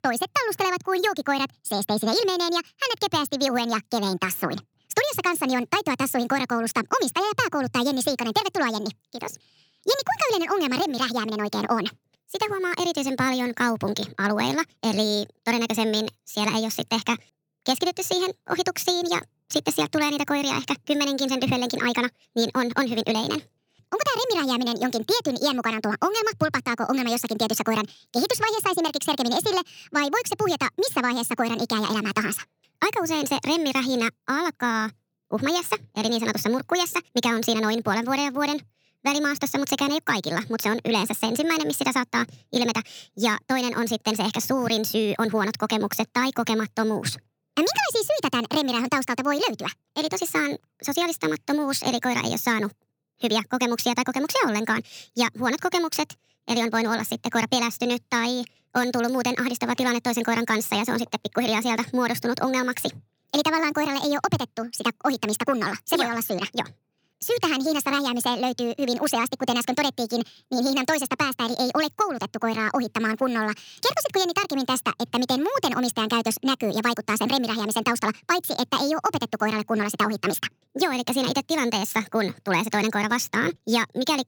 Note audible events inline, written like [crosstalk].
toiset tallustelevat kuin jookikoirat seesteisine ilmeineen ja hänet kepeästi viuhuen ja kevein tassuin? Studiossa kanssani on taitoa tassuihin koirakoulusta omistaja ja pääkouluttaja Jenni Siikanen. Tervetuloa, Jenni. Kiitos. Jenni, kuinka yleinen ongelma remmirähjääminen oikein on? Sitä huomaa erityisen paljon kaupunkialueilla, eli todennäköisemmin siellä ei ole sitten ehkä keskitytty siihen ohituksiin, ja sitten sieltä tulee niitä koiria ehkä kymmenenkin sen lyhyellenkin aikana, niin on, on hyvin yleinen. Onko tämä remmirähjääminen jonkin tietyn iän mukanaan tuo ongelma? Pulpahtaako ongelma jossakin tietyssä koiran kehitysvaiheessa esimerkiksi herkemmin esille? Vai voiko se puhjeta missä vaiheessa koiran ikää ja elämää tahansa? Aika usein se remmirähinä alkaa uhmajessa, eli niin sanotussa murkkujessa, mikä on siinä noin puolen vuoden ja vuoden välimaastossa, mutta sekään ei ole kaikilla. Mutta se on yleensä se ensimmäinen, missä sitä saattaa ilmetä. Ja toinen on sitten se ehkä suurin syy on huonot kokemukset tai kokemattomuus. Minkälaisia syitä tämän remmirähön taustalta voi löytyä? Eli tosissaan sosiaalistamattomuus, eli koira ei ole saanut hyviä kokemuksia tai kokemuksia ollenkaan. Ja huonot kokemukset, eli on voinut olla sitten koira pelästynyt tai on tullut muuten ahdistava tilanne toisen koiran kanssa ja se on sitten pikkuhiljaa sieltä muodostunut ongelmaksi. Eli tavallaan koiralle ei ole opetettu sitä ohittamista kunnolla. Se [metsivun] voi [metsivun] olla syynä. Joo. [metsivun] [metsivun] Syytähän hihnassa rähjäämiseen löytyy hyvin useasti, kuten äsken todettiinkin, niin hihnan toisesta päästä, eli ei ole koulutettu koiraa ohittamaan kunnolla. Kertoisitko, Jenni, tarkemmin tästä, että miten muuten omistajan käytös näkyy ja vaikuttaa sen remmirähjäämisen taustalla, paitsi että ei ole opetettu koiralle kunnolla sitä ohittamista? Joo, eli siinä itse tilanteessa, kun tulee se toinen koira vastaan, ja mikäli